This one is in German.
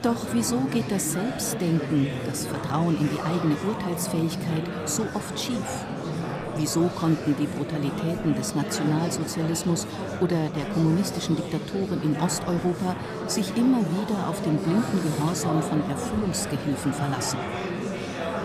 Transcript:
Doch wieso geht das Selbstdenken, das Vertrauen in die eigene Urteilsfähigkeit so oft schief? Wieso konnten die Brutalitäten des Nationalsozialismus oder der kommunistischen Diktaturen in Osteuropa sich immer wieder auf den blinden Gehorsam von Erfüllungsgehilfen verlassen?